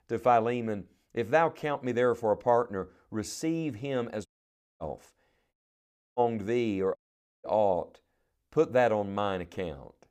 to Philemon, If thou count me therefore a partner, receive him as myself. wronged thee or thee aught, Put that on mine account.